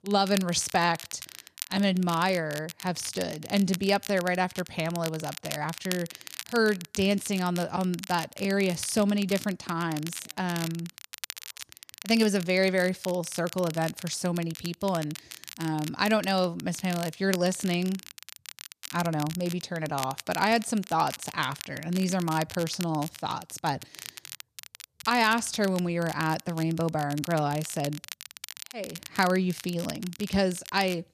love and respect i admire have stood and to be up there right after Pamela was up there after her dancing on the on that area so many different times. Um, I think it was a very very full circle event for so many people and um, I don't know Miss Pamela if you're listening, I don't know maybe turn it off. But I had some thoughts after and these are my personal thoughts. But I asked her when we were at the Rainbow Bar and Grill. I said, "Hey, how are you feeling?" Because I.